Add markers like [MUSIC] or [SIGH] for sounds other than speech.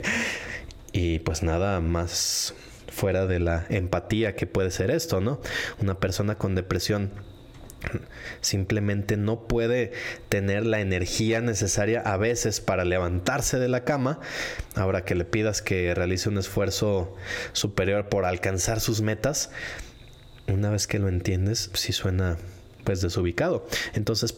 [LAUGHS] y pues nada más fuera de la empatía que puede ser esto, ¿no? Una persona con depresión simplemente no puede tener la energía necesaria a veces para levantarse de la cama, ahora que le pidas que realice un esfuerzo superior por alcanzar sus metas. Una vez que lo entiendes, si sí suena pues desubicado. Entonces